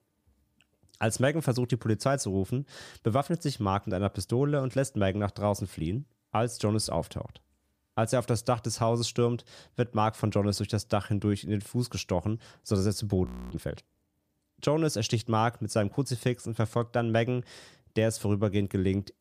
Als Megan versucht, die Polizei zu rufen, bewaffnet sich Mark mit einer Pistole und lässt Megan nach draußen fliehen, als Jonas auftaucht. Als er auf das Dach des Hauses stürmt, wird Mark von Jonas durch das Dach hindurch in den Fuß gestochen, sodass er zu Boden fällt. Jonas ersticht Mark mit seinem Kruzifix und verfolgt dann Megan. Der es vorübergehend gelingt,